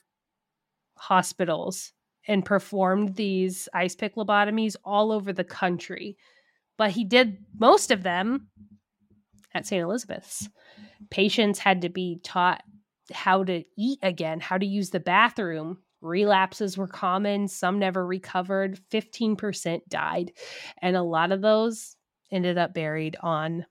hospitals. And performed these ice pick lobotomies all over the country. But he did most of them at St. Elizabeth's. Patients had to be taught how to eat again, how to use the bathroom. Relapses were common. Some never recovered. 15% died. And a lot of those ended up buried on